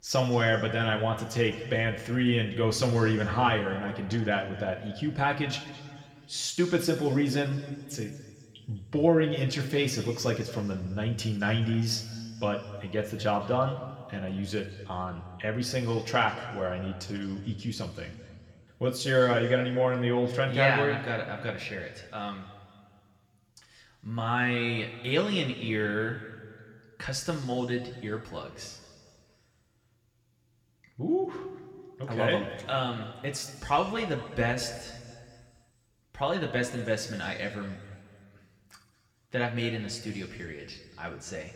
somewhere, but then I want to take band three and go somewhere even higher. And I can do that with that EQ package. Stupid simple reason. It's a boring interface. It looks like it's from the 1990s, but it gets the job done. And I use it on every single track where I need to EQ something. What's your? Uh, you got any more in the old friend category? Yeah, I've got. To, I've got to share it. Um. My alien ear, custom molded earplugs. Ooh, okay. I love them. Um, it's probably the best. Probably the best investment I ever. That I've made in the studio period, I would say.